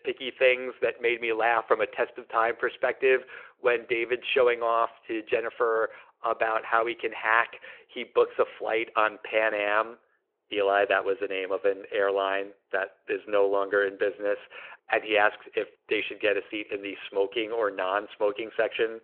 things that made me laugh from a test of time perspective when David's showing off to Jennifer. About how he can hack. He books a flight on Pan Am. Eli, that was the name of an airline that is no longer in business. And he asks if they should get a seat in the smoking or non smoking section.